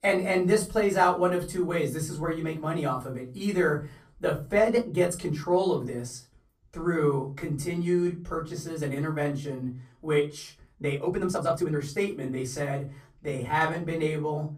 and and this plays out one of two ways this is where you make money off of it either the fed gets control of this through continued purchases and intervention which they opened themselves up to in their statement they said they haven't been able